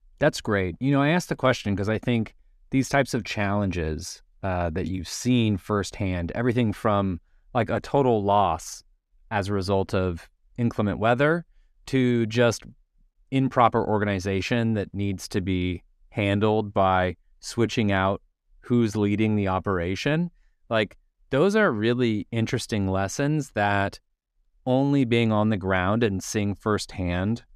That's great. You know, I asked the question because I think these types of challenges uh, that you've seen firsthand, everything from like a total loss as a result of inclement weather to just improper organization that needs to be handled by, switching out who's leading the operation like those are really interesting lessons that only being on the ground and seeing firsthand